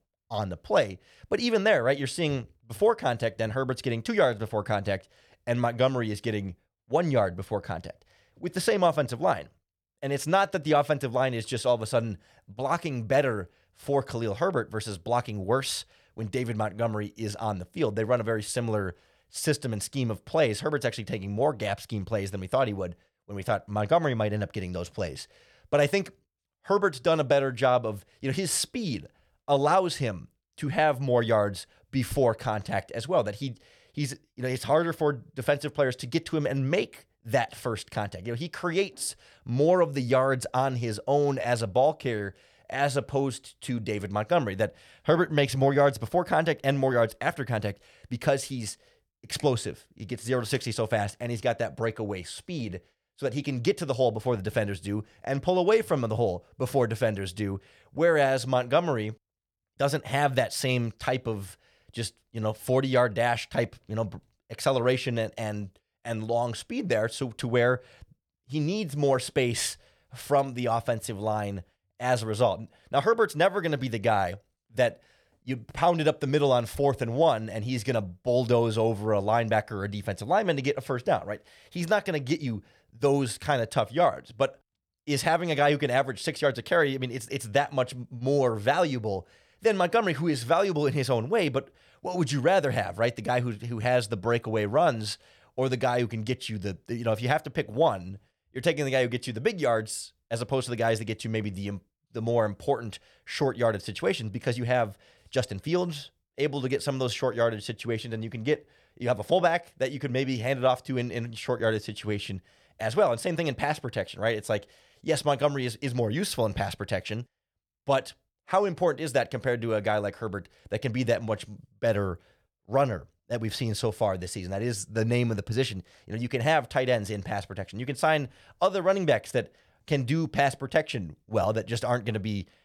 on the play. But even there, right, you're seeing before contact, then Herbert's getting two yards before contact and Montgomery is getting one yard before contact with the same offensive line. And it's not that the offensive line is just all of a sudden blocking better for Khalil Herbert versus blocking worse when David Montgomery is on the field. They run a very similar system and scheme of plays. Herbert's actually taking more gap scheme plays than we thought he would when we thought Montgomery might end up getting those plays. But I think. Herbert's done a better job of you know his speed allows him to have more yards before contact as well that he he's you know it's harder for defensive players to get to him and make that first contact you know he creates more of the yards on his own as a ball carrier as opposed to David Montgomery that Herbert makes more yards before contact and more yards after contact because he's explosive he gets 0 to 60 so fast and he's got that breakaway speed so that he can get to the hole before the defenders do and pull away from the hole before defenders do whereas montgomery doesn't have that same type of just you know 40 yard dash type you know acceleration and and and long speed there so to where he needs more space from the offensive line as a result now herbert's never going to be the guy that you pounded up the middle on fourth and one and he's gonna bulldoze over a linebacker or a defensive lineman to get a first down, right? He's not gonna get you those kind of tough yards. But is having a guy who can average six yards a carry, I mean, it's it's that much more valuable than Montgomery, who is valuable in his own way. But what would you rather have, right? The guy who who has the breakaway runs or the guy who can get you the you know, if you have to pick one, you're taking the guy who gets you the big yards as opposed to the guys that get you maybe the the more important short yarded situations because you have Justin Fields able to get some of those short yardage situations, and you can get, you have a fullback that you could maybe hand it off to in a short yardage situation as well. And same thing in pass protection, right? It's like, yes, Montgomery is, is more useful in pass protection, but how important is that compared to a guy like Herbert that can be that much better runner that we've seen so far this season? That is the name of the position. You know, you can have tight ends in pass protection, you can sign other running backs that can do pass protection well that just aren't going to be